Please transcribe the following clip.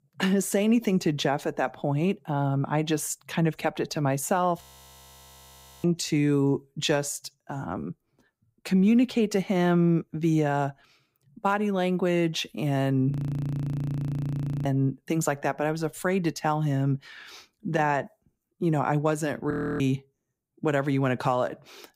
say anything to Jeff at that point. Um, I just kind of kept it to myself, trying to just um, communicate to him via body language and and things like that. But I was afraid to tell him that you know I wasn't really whatever you want to call it.